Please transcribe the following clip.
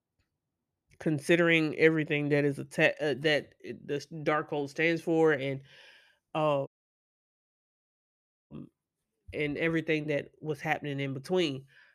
considering everything that is att- uh, that the dark hold stands for and um and everything that was happening in between